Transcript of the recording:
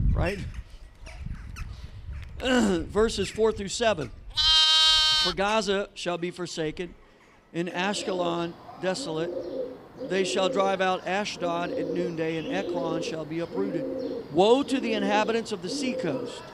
right? Verses 4 through 7. For Gaza shall be forsaken, and Ashkelon desolate. They shall drive out Ashdod at noonday, and Ekron shall be uprooted. Woe to the inhabitants of the seacoast!